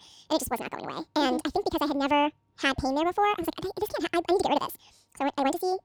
And it just was not going away. And mm-hmm. I think because I had never. Had pain there before, I was like this can't ha- I I need to get rid of this so i went I went to see